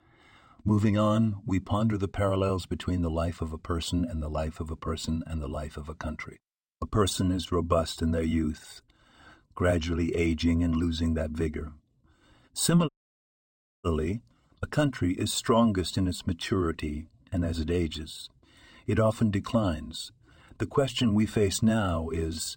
Moving on, we ponder the parallels between the life of a person and the life of a person and the life of a country. A person is robust in their youth, gradually aging and losing that vigor. Similarly, a country is strongest in its maturity. And as it ages, it often declines. The question we face now is